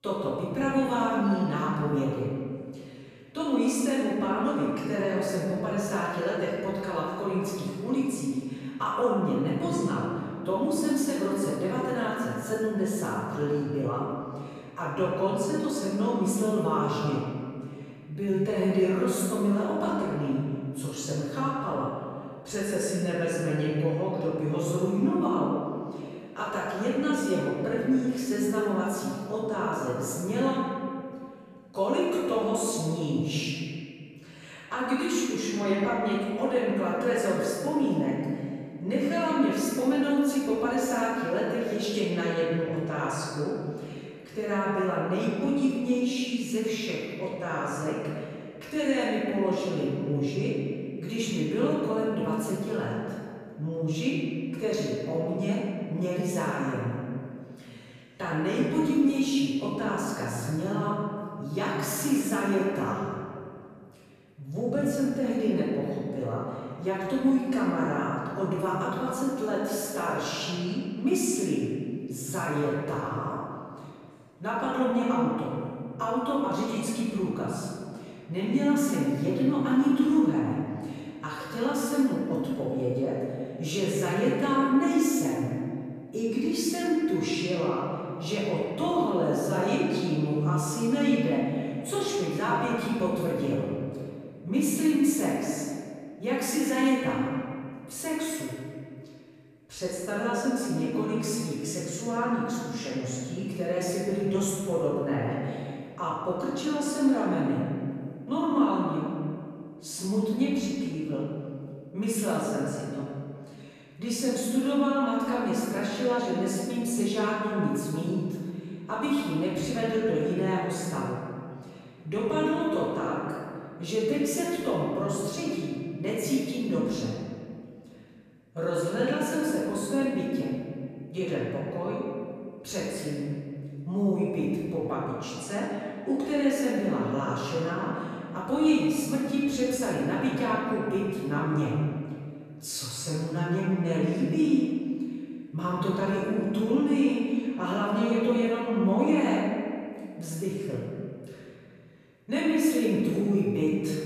toto vypravování nápovědy. Tomu jistému pánovi, kterého jsem po 50 letech potkala v kolínských ulicích a on mě nepoznal, tomu jsem se v roce 1970 líbila a dokonce to se mnou myslel vážně. Byl tehdy rostomile opatrný, což jsem chápala. Přece si nevezme někoho, kdo by ho zrujnoval. A tak jedna z jeho prvních seznamovacích otázek zněla: Kolik toho sníš? A když už moje paměť odemkla trezor vzpomínek, nechala mě vzpomenout si po 50 letech ještě na jednu otázku která byla nejpodivnější ze všech otázek, které mi položili muži, když mi bylo kolem 20 let. Muži, kteří o mě měli zájem. Ta nejpodivnější otázka zněla, jak si zajetá. Vůbec jsem tehdy nepochopila, jak to můj kamarád o 22 let starší myslí zajetá, Napadlo mě auto. Auto a řidičský průkaz. Neměla jsem jedno ani druhé a chtěla jsem mu odpovědět, že zajetá nejsem. I když jsem tušila, že o tohle zajetí mu asi nejde, což mi v zápětí potvrdil. Myslím sex. Jak si zajetá? V sexu. Představila jsem si několik svých sexuálních zkušeností, které si byly dost podobné, a pokrčila jsem rameny. Normálně. Smutně přikývl. Myslel jsem si to. Když jsem studoval, matka mě strašila, že nesmím se žádnou nic mít, abych ji nepřivedl do jiného stavu. Dopadlo to tak, že teď se v tom prostředí necítím dobře. Rozhledla jsem se po svém bytě. Jeden pokoj, přecíň, můj byt po babičce, u které jsem byla hlášená a po její smrti přepsali na byťáku byt na mě. Co se mu na něm nelíbí? Mám to tady útulný a hlavně je to jenom moje, vzdychl. Nemyslím tvůj byt,